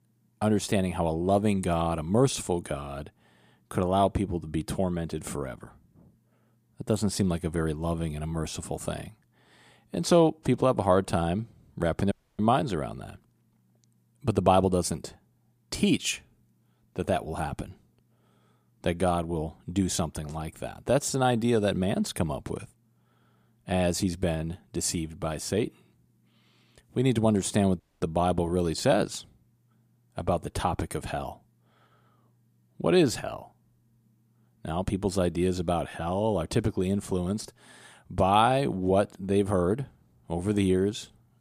understanding how a loving God, a merciful God, could allow people to be tormented forever. That doesn't seem like a very loving and a merciful thing. And so people have a hard time wrapping their minds around that. But the Bible doesn't teach that that will happen, that God will do something like that. That's an idea that man's come up with as he's been deceived by Satan. We need to understand what the Bible really says about the topic of hell. What is hell? now people's ideas about hell are typically influenced by what they've heard over the years